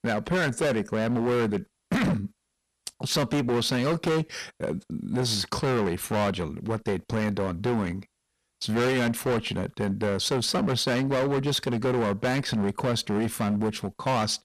now parenthetically i'm aware that some people are saying okay uh, this is clearly fraudulent what they'd planned on doing it's very unfortunate and uh, so some are saying well we're just going to go to our banks and request a refund which will cost